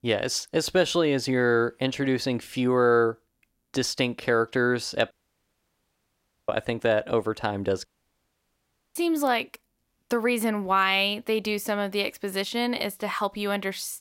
Yes, especially as you're introducing fewer distinct characters episode I think that over time does seems like the reason why they do some of the exposition is to help you